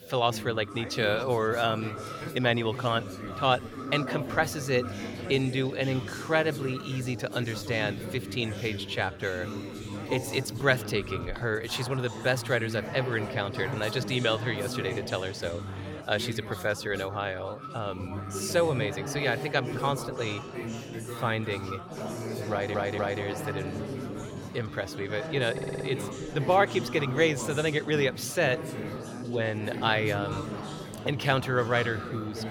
philosopher like Nietzsche or um, Immanuel Kant taught and compresses it into an incredibly easy to understand 15 page chapter it's it's breathtaking her she's one of the best writers I've ever encountered and I just emailed her yesterday to tell her so uh, she's a professor in Ohio um so amazing so yeah I think I'm constantly finding writers that in Impress me, but you know it's the bar keeps getting raised. So then I get really upset when I um, encounter a writer whose